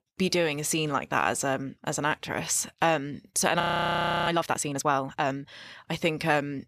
be doing a scene like that as a, as an actress. Um, so and I love that scene as well. Um, I think um,